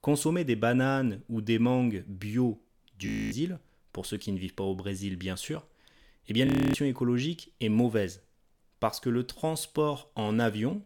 consommer des bananes ou des mangues bio du Brésil, pour ceux qui ne vivent pas au Brésil bien sûr, eh bien l'équation écologique est mauvaise. Parce que le transport en avion